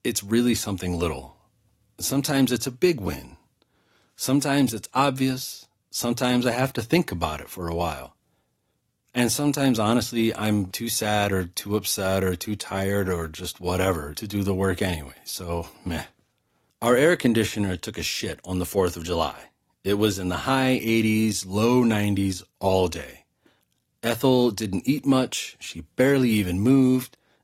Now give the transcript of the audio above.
it's really something little. Sometimes it's a big win. Sometimes it's obvious. Sometimes I have to think about it for a while. And sometimes, honestly, I'm too sad or too upset or too tired or just whatever to do the work anyway. So, meh. Our air conditioner took a shit on the 4th of July. It was in the high 80s, low 90s all day. Ethel didn't eat much. She barely even moved,